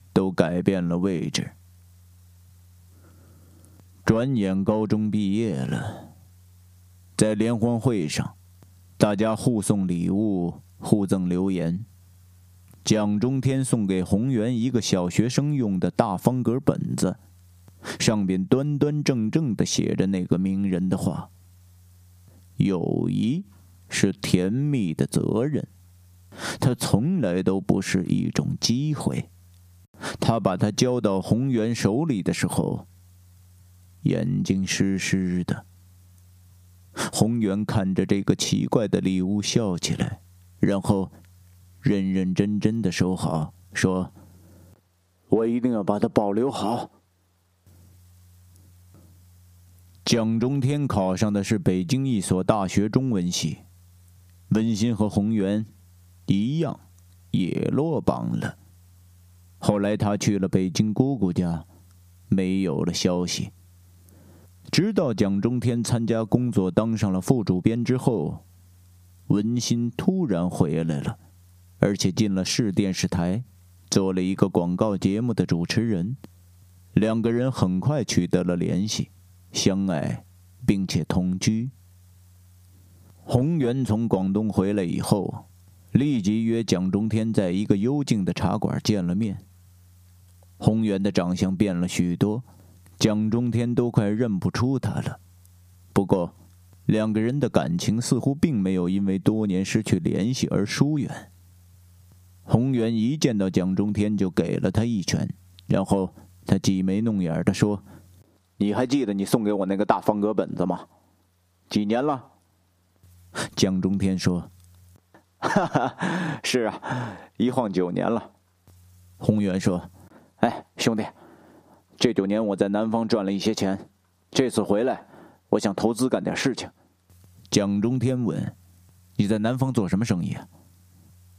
都改变了位置。转眼高中毕业了，在联欢会上，大家互送礼物，互赠留言。蒋中天送给洪源一个小学生用的大方格本子，上边端端正正的写着那个名人的话：“友谊。”是甜蜜的责任，它从来都不是一种机会。他把它交到宏源手里的时候，眼睛湿湿的。宏源看着这个奇怪的礼物笑起来，然后认认真真的收好，说：“我一定要把它保留好。”蒋中天考上的是北京一所大学中文系。文心和宏源一样，也落榜了。后来他去了北京姑姑家，没有了消息。直到蒋中天参加工作，当上了副主编之后，文心突然回来了，而且进了市电视台，做了一个广告节目的主持人。两个人很快取得了联系，相爱并且同居。洪源从广东回来以后，立即约蒋中天在一个幽静的茶馆见了面。洪元的长相变了许多，蒋中天都快认不出他了。不过，两个人的感情似乎并没有因为多年失去联系而疏远。洪源一见到蒋中天就给了他一拳，然后他挤眉弄眼地说：“你还记得你送给我那个大方格本子吗？几年了？”蒋中天说：“ 是啊，一晃九年了。”洪源说：“哎，兄弟，这九年我在南方赚了一些钱，这次回来，我想投资干点事情。”蒋中天问：“你在南方做什么生意、啊